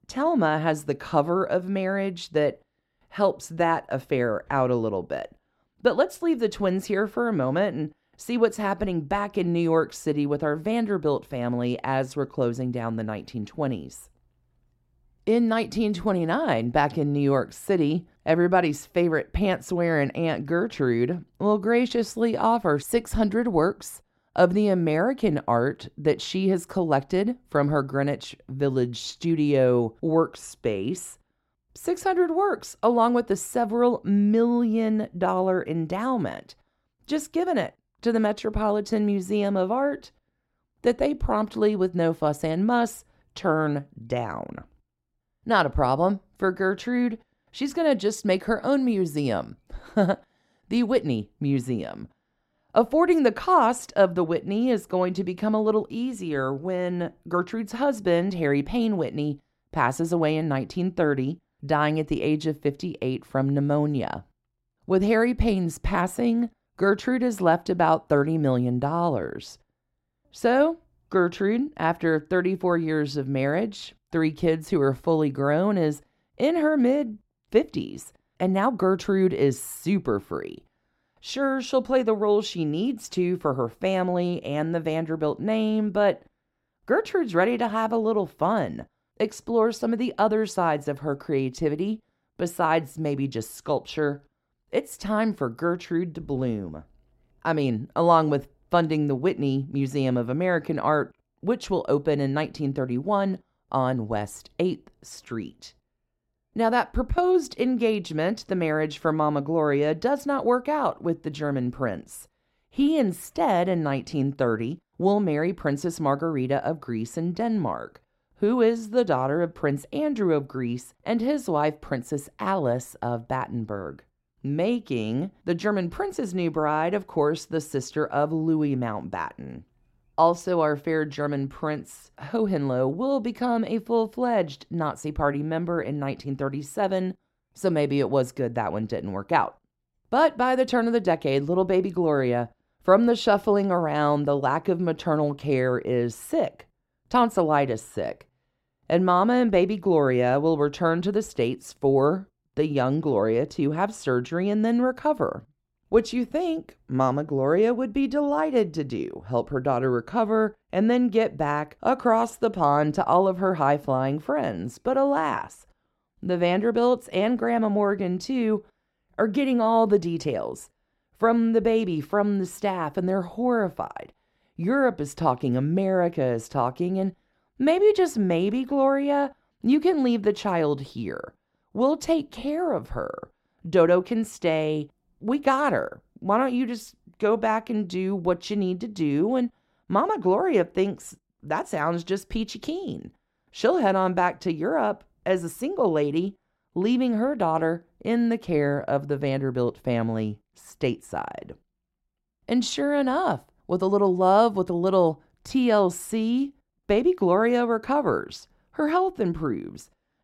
Telma has the cover of marriage that helps that affair out a little bit. But let's leave the twins here for a moment and see what's happening back in New York City with our Vanderbilt family as we're closing down the 1920s. In 1929, back in New York City, everybody's favorite pants and Aunt Gertrude will graciously offer 600 works of the American art that she has collected from her Greenwich Village studio workspace 600 works along with the several million dollar endowment just given it to the Metropolitan Museum of Art that they promptly with no fuss and muss turn down not a problem for Gertrude she's going to just make her own museum the Whitney Museum Affording the cost of the Whitney is going to become a little easier when Gertrude's husband, Harry Payne Whitney, passes away in 1930, dying at the age of 58 from pneumonia. With Harry Payne's passing, Gertrude is left about $30 million. So, Gertrude, after 34 years of marriage, three kids who are fully grown, is in her mid 50s, and now Gertrude is super free. Sure, she'll play the role she needs to for her family and the Vanderbilt name, but Gertrude's ready to have a little fun, explore some of the other sides of her creativity besides maybe just sculpture. It's time for Gertrude to bloom. I mean, along with funding the Whitney Museum of American Art, which will open in 1931 on West 8th Street. Now that proposed engagement the marriage for mama gloria does not work out with the german prince he instead in 1930 will marry princess margarita of greece and denmark who is the daughter of prince andrew of greece and his wife princess alice of battenberg making the german prince's new bride of course the sister of louis mountbatten also our fair German prince Hohenlo will become a full-fledged Nazi party member in 1937, so maybe it was good that one didn't work out. But by the turn of the decade, little baby Gloria from the shuffling around the lack of maternal care is sick. Tonsillitis sick. And mama and baby Gloria will return to the states for the young Gloria to have surgery and then recover. What you think Mama Gloria would be delighted to do, help her daughter recover and then get back across the pond to all of her high flying friends. But alas, the Vanderbilts and Grandma Morgan, too, are getting all the details from the baby, from the staff, and they're horrified. Europe is talking, America is talking, and maybe, just maybe, Gloria, you can leave the child here. We'll take care of her. Dodo can stay. We got her. Why don't you just go back and do what you need to do? And Mama Gloria thinks that sounds just peachy keen. She'll head on back to Europe as a single lady, leaving her daughter in the care of the Vanderbilt family stateside. And sure enough, with a little love, with a little TLC, baby Gloria recovers. Her health improves,